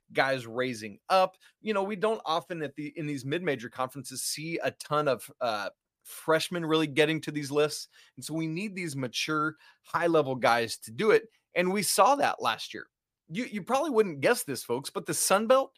guys raising up. You know, we don't often at the in these mid-major conferences see a ton of uh, freshmen really getting to these lists. And so we need these mature, high-level guys to do it. And we saw that last year. You, you probably wouldn't guess this, folks, but the Sun Belt